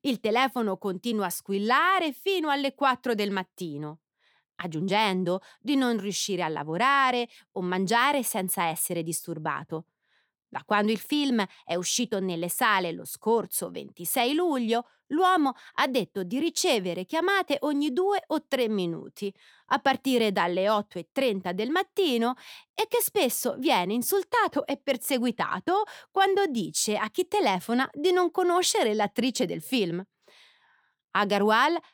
Il telefono continua a squillare fino alle 4 del mattino aggiungendo di non riuscire a lavorare o mangiare senza essere disturbato. Da quando il film è uscito nelle sale lo scorso 26 luglio, l'uomo ha detto di ricevere chiamate ogni due o tre minuti, a partire dalle 8.30 del mattino, e che spesso viene insultato e perseguitato quando dice a chi telefona di non conoscere l'attrice del film. Agarwal